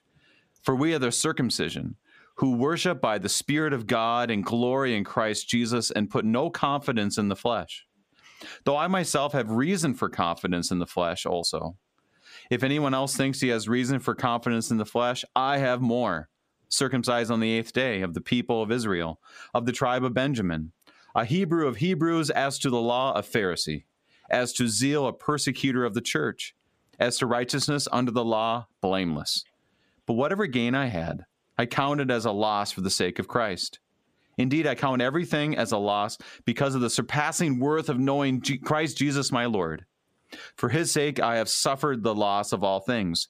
For we are the circumcision, who worship by the Spirit of God and glory in Christ Jesus and put no confidence in the flesh. Though I myself have reason for confidence in the flesh also. If anyone else thinks he has reason for confidence in the flesh, I have more. Circumcised on the eighth day of the people of Israel. Of the tribe of Benjamin, a Hebrew of Hebrews, as to the law, a Pharisee, as to zeal, a persecutor of the church, as to righteousness under the law, blameless. But whatever gain I had, I counted as a loss for the sake of Christ. Indeed, I count everything as a loss because of the surpassing worth of knowing Christ Jesus my Lord. For his sake, I have suffered the loss of all things,